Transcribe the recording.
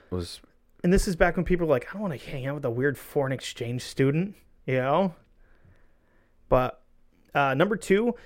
was... and this is back when people were like i don't want to hang out with a weird foreign exchange student you know but uh, number two